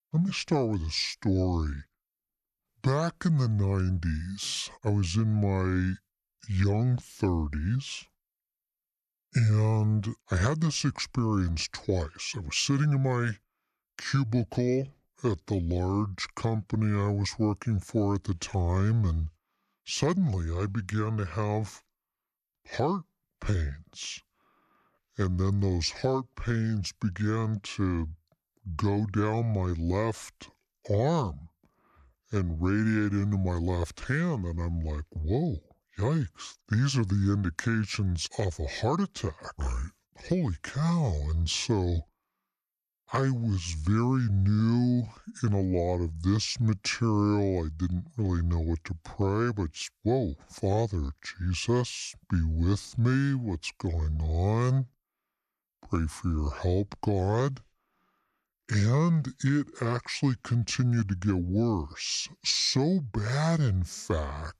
let me start with a story. Back in the 90s, I was in my young 30s, and I had this experience twice. I was sitting in my cubicle at the large company I was working for at the time, and suddenly I began to have. Heart pains. And then those heart pains began to go down my left arm and radiate into my left hand. And I'm like, whoa, yikes. These are the indications of a heart attack. Right. Holy cow. And so I was very new in a lot of this material. I didn't really know what to pray, but whoa, Father, Jesus, be with me. What's going on? Pray for your help, God. And it actually continued to get worse. So bad, in